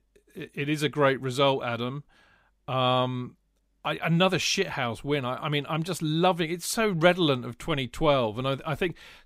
It is a great result, Adam. Um, I, another shithouse win. I, I mean, I'm just loving. It. It's so redolent of 2012, and I, I think